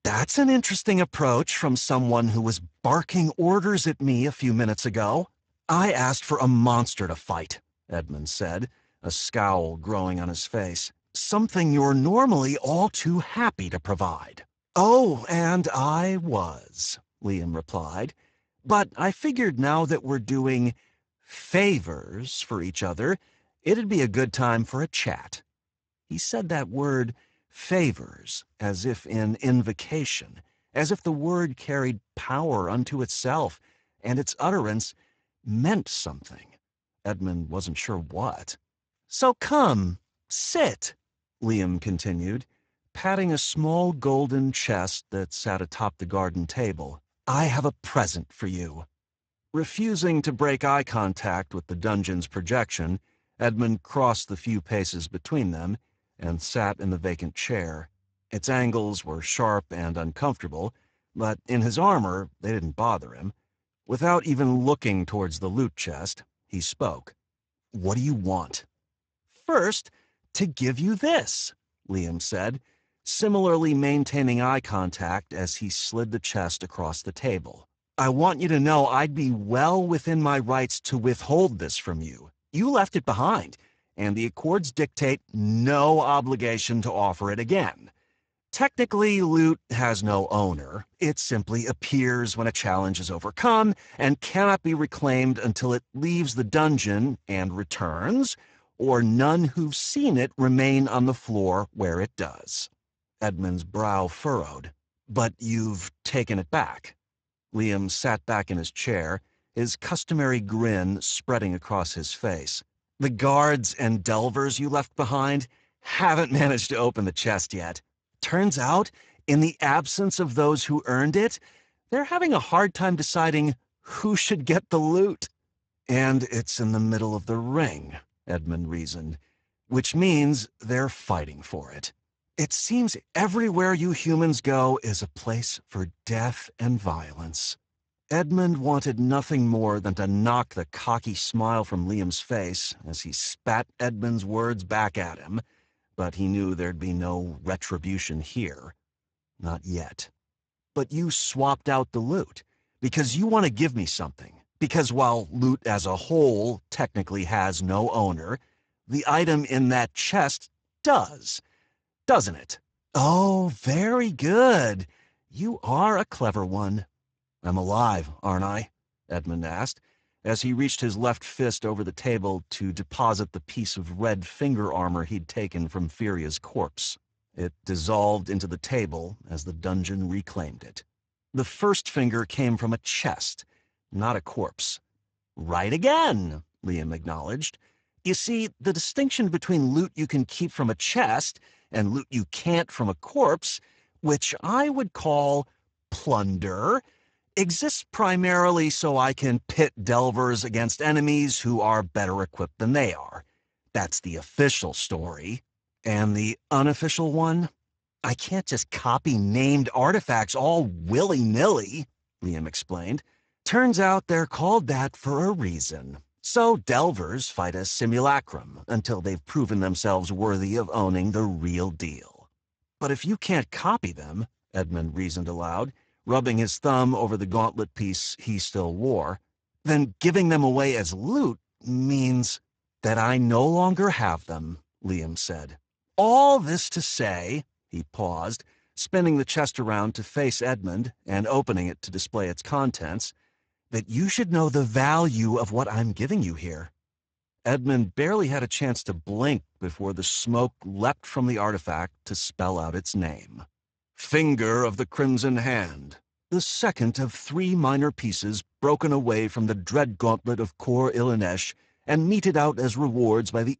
That's an interesting approach from someone who was barking orders at me a few minutes ago. I asked for a monster to fight, Edmund said, a scowl growing on his face. Something you're normally all too happy to provide. Oh, and I was, Liam replied. But I figured now that we're doing favors for each other, it'd be a good time for a chat. He said that word, favors, as if in invocation, as if the word carried power unto itself, and its utterance meant something. Edmund wasn't sure what. So come, sit, Liam continued, patting a small golden chest that sat atop the garden table. I have a present for you. Refusing to break eye contact with the dungeon's projection, Edmund crossed the few paces between them and sat in the vacant chair its angles were sharp and uncomfortable but in his armor they didn't bother him without even looking towards the loot chest he spoke what do you want. first to give you this liam said similarly maintaining eye contact as he slid the chest across the table i want you to know i'd be well within my rights to withhold this from you you left it behind. And the Accords dictate no obligation to offer it again. Technically, loot has no owner. It simply appears when a challenge is overcome and cannot be reclaimed until it leaves the dungeon and returns, or none who've seen it remain on the floor where it does. Edmund's brow furrowed. But you've taken it back. Liam sat back in his chair, his customary grin spreading across his face. The guards and delvers you left behind haven't managed to open the chest yet. Turns out, in the absence of those who earned it, they're having a hard time deciding who should get the loot. And it's in the middle of the ring, Edmund reasoned, which means they're fighting for it. It seems everywhere you humans go is a place for death and violence. Edmund wanted nothing more than to knock the cocky smile from Liam's face as he spat Edmund's words back at him, but he knew there'd be no retribution here. Not yet. But you swapped out the loot, because you want to give me something. Because while loot as a whole technically has no owner, the item in that chest does. Doesn't it? Oh, very good. You are a clever one. I'm alive, aren't I? Edmund asked, as he reached his left fist over the table to deposit the piece of red finger armor he'd taken from Furia's corpse. It dissolved into the table as the dungeon reclaimed it. The first finger came from a chest, not a corpse. Right again, Liam acknowledged. You see, the distinction between loot you can keep from a chest and loot you can't from a corpse, which I would call plunder, Exists primarily so I can pit delvers against enemies who are better equipped than they are. That's the official story. And the unofficial one? I can't just copy named artifacts all willy nilly, Liam explained. Turns out they're called that for a reason. So delvers fight a simulacrum until they've proven themselves worthy of owning the real deal. But if you can't copy them, Edmund reasoned aloud, Rubbing his thumb over the gauntlet piece he still wore. Then giving them away as loot means that I no longer have them, Liam said. All this to say, he paused, spinning the chest around to face Edmund and opening it to display its contents, that you should know the value of what I'm giving you here. Edmund barely had a chance to blink before the smoke leapt from the artifact to spell out its name. Finger of the Crimson Hand. The second of three minor pieces broken away from the Dread Gauntlet of Kor Ilanesh and meted out as rewards by the